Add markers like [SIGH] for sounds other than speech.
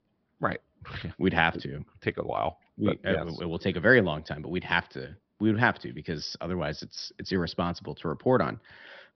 right [LAUGHS] we'd have to It'd take a while we, yes. it, it will take a very long time but we'd have to we would have to because otherwise it's it's irresponsible to report on.